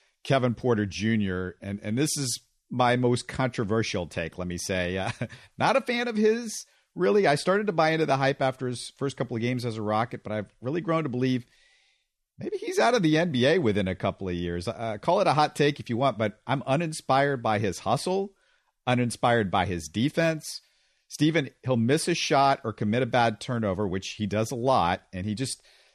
Kevin Porter Jr. And and this is my most controversial take. Let me say, uh, not a fan of his. Really, I started to buy into the hype after his first couple of games as a rocket, but I've really grown to believe maybe he's out of the NBA within a couple of years. Uh, call it a hot take if you want, but I'm uninspired by his hustle, uninspired by his defense. Stephen, he'll miss a shot or commit a bad turnover, which he does a lot, and he just